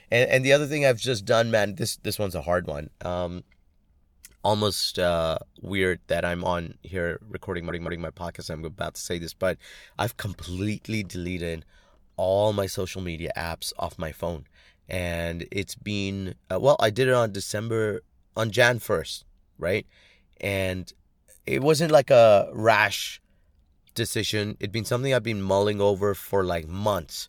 And, and the other thing I've just done, man, this, this one's a hard one. Um, almost uh, weird that I'm on here recording my podcast. I'm about to say this, but I've completely deleted all my social media apps off my phone. And it's been, uh, well, I did it on December. On Jan 1st, right? And it wasn't like a rash decision. It'd been something I've been mulling over for like months.